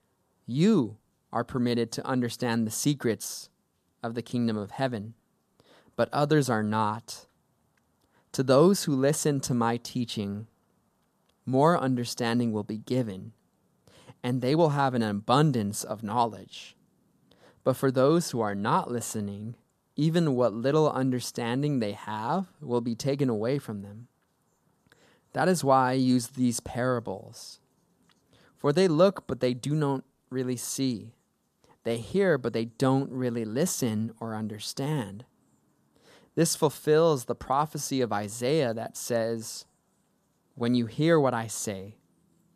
You are permitted to understand the secrets of the kingdom of heaven, but others are not. To those who listen to my teaching, more understanding will be given, and they will have an abundance of knowledge. But for those who are not listening, even what little understanding they have will be taken away from them. That is why I use these parables. For they look, but they do not really see. They hear, but they don't really listen or understand. This fulfills the prophecy of Isaiah that says, When you hear what I say,